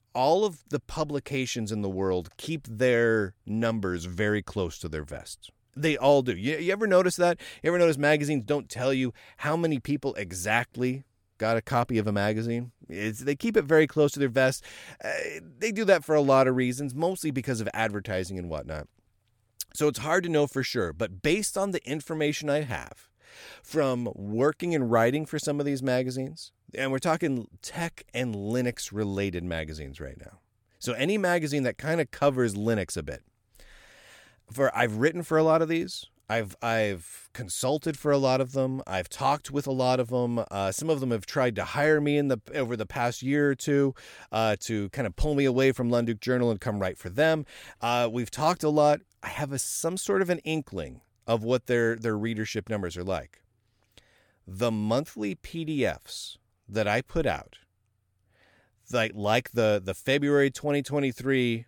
all of the publications in the world keep their numbers very close to their vests. They all do. You ever notice that? You ever notice magazines don't tell you how many people exactly got a copy of a magazine. It's, they keep it very close to their vest. Uh, they do that for a lot of reasons, mostly because of advertising and whatnot. So it's hard to know for sure. but based on the information I have, from working and writing for some of these magazines and we're talking tech and Linux related magazines right now. So any magazine that kind of covers Linux a bit for I've written for a lot of these've I've consulted for a lot of them I've talked with a lot of them uh, Some of them have tried to hire me in the over the past year or two uh, to kind of pull me away from Lunduke journal and come write for them. Uh, we've talked a lot I have a, some sort of an inkling. Of what their, their readership numbers are like. The monthly PDFs that I put out, like, like the, the February